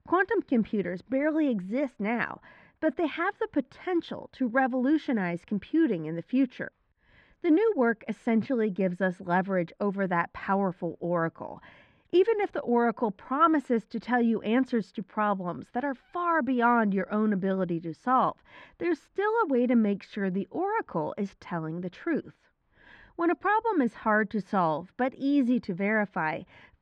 Quantum computers barely exist now, but they have the potential to revolutionize computing in the future. The new work essentially gives us leverage over that powerful oracle. Even if the oracle promises to tell you answers to problems that are far beyond your own ability to solve, there's still a way to make sure the oracle is telling the truth. When a problem is hard to solve but easy to verify,